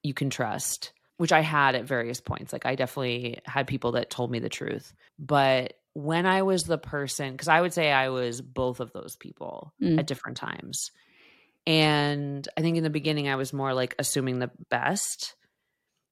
you can trust, which I had at various points. Like, I definitely had people that told me the truth. But when I was the person, because I would say I was both of those people mm. at different times and i think in the beginning i was more like assuming the best